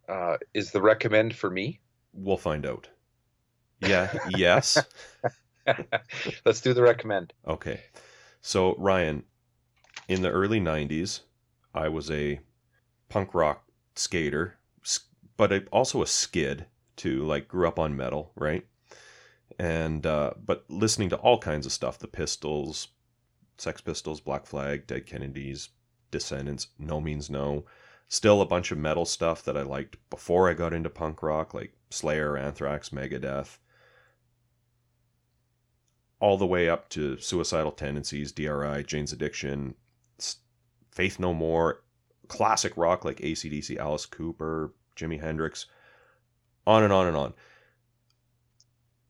Uh, is the recommend for me? We'll find out. Yeah, yes. Let's do the recommend. Okay. So, Ryan, in the early 90s, I was a punk rock skater. But also a skid too. Like grew up on metal, right? And uh, but listening to all kinds of stuff: the Pistols, Sex Pistols, Black Flag, Dead Kennedys, Descendants. No means no. Still a bunch of metal stuff that I liked before I got into punk rock, like Slayer, Anthrax, Megadeth. All the way up to suicidal tendencies, Dri, Jane's Addiction, Faith No More. Classic rock like ACDC, Alice Cooper jimi hendrix on and on and on